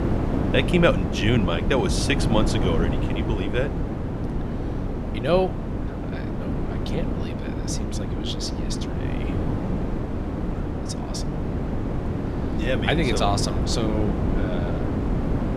That came out in June, Mike. That was six months ago already. Can you believe that? You know. I know, I can't believe that that seems like it was just yesterday. That's awesome, yeah, man. I think so, it's awesome, so